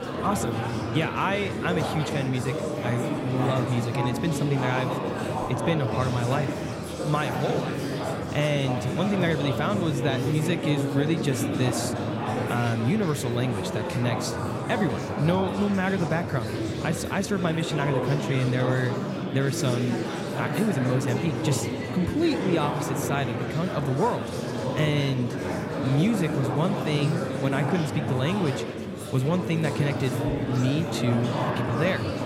awesome yeah i i'm a huge fan of music i love music and it's been something that i've it's been a part of my life my whole life and one thing that i really found was that music is really just this um universal language that connects everyone no no matter the background mm-hmm. I, I served my mission out of the country and there were there were some it was in mozambique just completely opposite side of the of the world and music was one thing when i couldn't speak the language was one thing that connected me to the people there